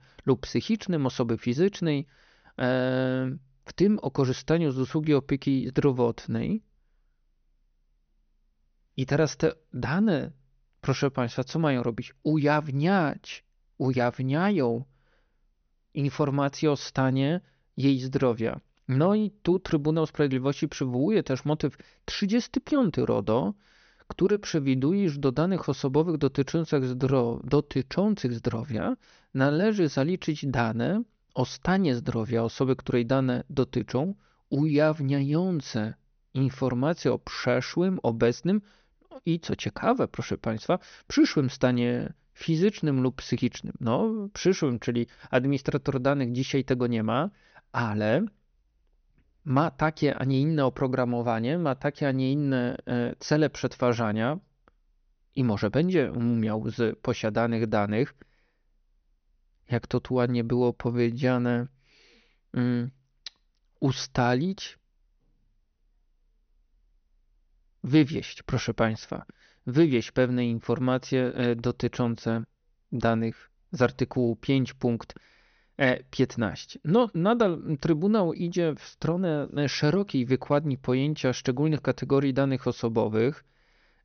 lub psychicznym osoby fizycznej, w tym o korzystaniu z usługi opieki zdrowotnej. I teraz te dane, proszę Państwa, co mają robić? Ujawniać ujawniają informacje o stanie, jej zdrowia. No, i tu Trybunał Sprawiedliwości przywołuje też motyw 35 RODO, który przewiduje, że do danych osobowych dotyczących zdrowia, dotyczących zdrowia należy zaliczyć dane o stanie zdrowia osoby, której dane dotyczą, ujawniające informacje o przeszłym, obecnym no i co ciekawe, proszę Państwa, przyszłym stanie fizycznym lub psychicznym. No, przyszłym, czyli administrator danych dzisiaj tego nie ma ale ma takie a nie inne oprogramowanie, ma takie a nie inne cele przetwarzania i może będzie umiał z posiadanych danych jak to tu ładnie było powiedziane ustalić wywieźć proszę państwa, wywieźć pewne informacje dotyczące danych z artykułu 5 punkt 15. No nadal Trybunał idzie w stronę szerokiej wykładni pojęcia szczególnych kategorii danych osobowych,